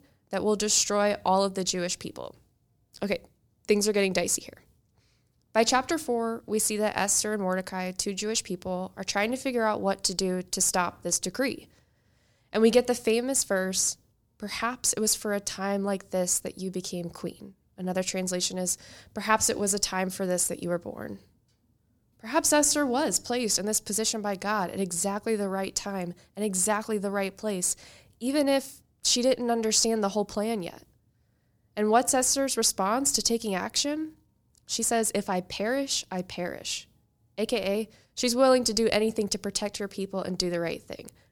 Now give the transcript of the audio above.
that will destroy all of the Jewish people. Okay, things are getting dicey here. By chapter four, we see that Esther and Mordecai, two Jewish people, are trying to figure out what to do to stop this decree. And we get the famous verse, perhaps it was for a time like this that you became queen. Another translation is, perhaps it was a time for this that you were born. Perhaps Esther was placed in this position by God at exactly the right time and exactly the right place, even if she didn't understand the whole plan yet. And what's Esther's response to taking action? She says if I perish, I perish. AKA, she's willing to do anything to protect her people and do the right thing.